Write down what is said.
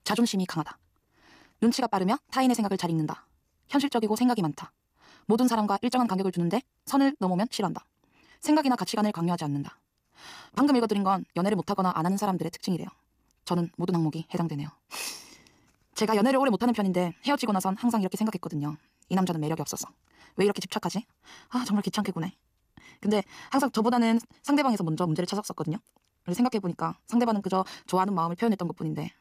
자존심이 강하다. 눈치가 빠르며 타인의 생각을 잘 읽는다. 현실적이고 생각이 많다. 모든 사람과 일정한 간격을 두는데 선을 넘으면 싫어한다. 생각이나 가치관을 강요하지 않는다. 방금 읽어드린 건 연애를 못하거나 안 하는 사람들의 특징이래요. 저는 모든 항목이 해당되네요. 제가 연애를 오래 못하는 편인데 헤어지고 나선 항상 이렇게 생각했거든요. 이 남자는 매력이 없었어. 왜 이렇게 집착하지? 아, 정말 귀찮게 구네. 근데 항상 저보다는 상대방에서 먼저 문제를 찾았었거든요. 이제 생각해 보니까 상대방은 그저 좋아하는 마음을 표현했던 것뿐인데